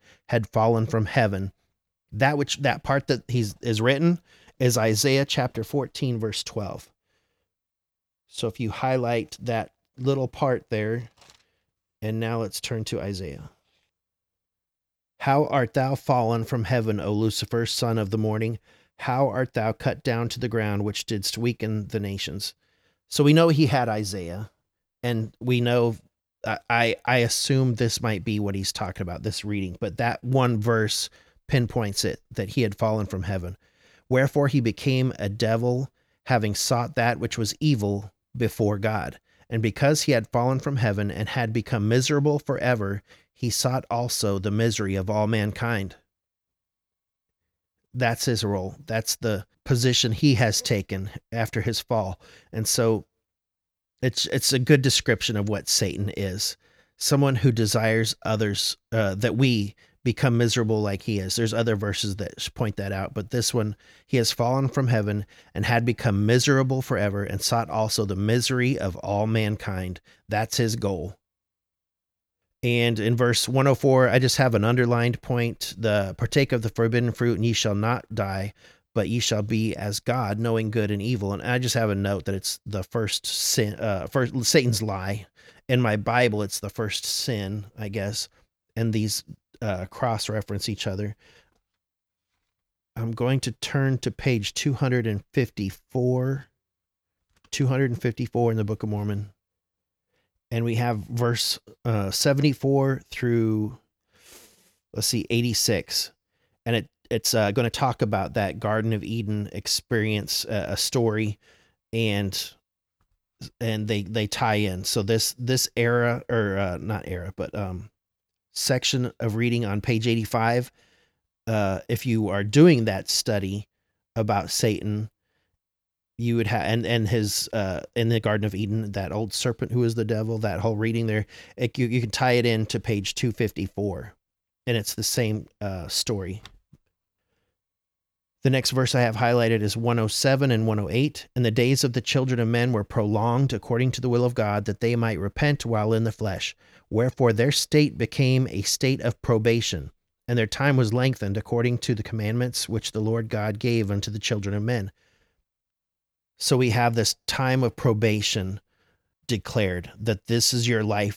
had fallen from heaven. That which that part that he's is written is Isaiah chapter 14, verse 12. So if you highlight that little part there and now let's turn to isaiah how art thou fallen from heaven o lucifer son of the morning how art thou cut down to the ground which didst weaken the nations so we know he had isaiah and we know i i assume this might be what he's talking about this reading but that one verse pinpoints it that he had fallen from heaven wherefore he became a devil having sought that which was evil before god and because he had fallen from heaven and had become miserable forever, he sought also the misery of all mankind. That's his role. That's the position he has taken after his fall. And so it's, it's a good description of what Satan is someone who desires others uh, that we. Become miserable like he is. There's other verses that point that out, but this one, he has fallen from heaven and had become miserable forever and sought also the misery of all mankind. That's his goal. And in verse 104, I just have an underlined point the partake of the forbidden fruit and ye shall not die, but ye shall be as God, knowing good and evil. And I just have a note that it's the first sin, uh, first, Satan's lie. In my Bible, it's the first sin, I guess. And these. Uh, cross reference each other. I'm going to turn to page 254 254 in the Book of Mormon. And we have verse uh 74 through let's see 86. And it it's uh going to talk about that Garden of Eden experience uh, a story and and they they tie in. So this this era or uh, not era, but um Section of reading on page 85. Uh, if you are doing that study about Satan, you would have, and, and his, uh, in the Garden of Eden, that old serpent who is the devil, that whole reading there, it, you, you can tie it in to page 254, and it's the same uh, story. The next verse I have highlighted is 107 and 108 and the days of the children of men were prolonged according to the will of God that they might repent while in the flesh wherefore their state became a state of probation and their time was lengthened according to the commandments which the Lord God gave unto the children of men So we have this time of probation declared that this is your